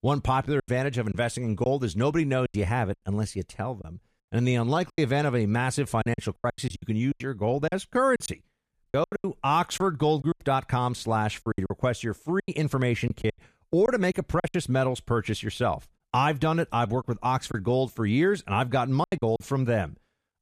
One popular advantage of investing in gold is nobody knows you have it unless you tell them. And in the unlikely event of a massive financial crisis, you can use your gold as currency. Go to oxfordgoldgroup.com/free to request your free information kit or to make a precious metals purchase yourself i've done it i've worked with oxford gold for years and i've gotten my gold from them